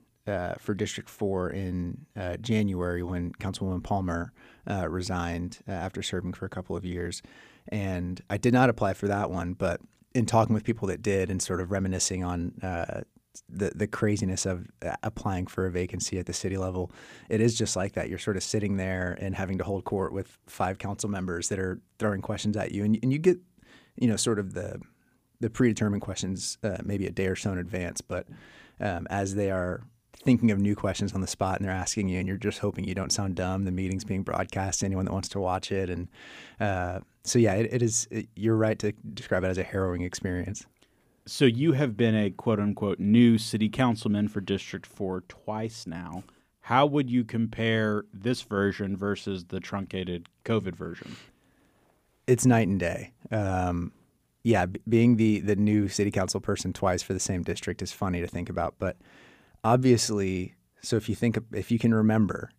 uh, for District Four in uh, January when Councilwoman Palmer uh, resigned uh, after serving for a couple of years. And I did not apply for that one, but in talking with people that did and sort of reminiscing on. Uh, the, the craziness of applying for a vacancy at the city level it is just like that you're sort of sitting there and having to hold court with five council members that are throwing questions at you and, and you get you know sort of the the predetermined questions uh, maybe a day or so in advance but um, as they are thinking of new questions on the spot and they're asking you and you're just hoping you don't sound dumb the meetings being broadcast to anyone that wants to watch it and uh, so yeah it, it is it, you're right to describe it as a harrowing experience so you have been a quote unquote new city councilman for district 4 twice now how would you compare this version versus the truncated covid version it's night and day um, yeah b- being the, the new city council person twice for the same district is funny to think about but obviously so if you think if you can remember